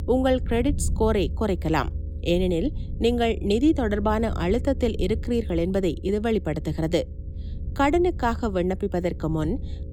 உங்கள் கிரெடிட் ஸ்கோரை குறைக்கலாம் ஏனெனில் நீங்கள் நிதி தொடர்பான அழுத்தத்தில் இருக்கிறீர்கள் என்பதை இது வெளிப்படுத்துகிறது கடனுக்காக விண்ணப்பிப்பதற்கு முன்